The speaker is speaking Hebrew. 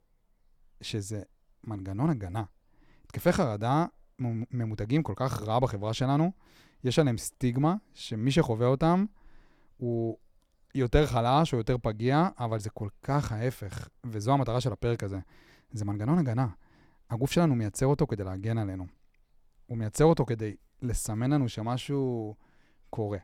שזה מנגנון הגנה. התקפי חרדה ממותגים כל כך רע בחברה שלנו, יש עליהם סטיגמה, שמי שחווה אותם, הוא יותר חלש, או יותר פגיע, אבל זה כל כך ההפך, וזו המטרה של הפרק הזה. זה מנגנון הגנה. הגוף שלנו מייצר אותו כדי להגן עלינו. הוא מייצר אותו כדי לסמן לנו שמשהו קורה.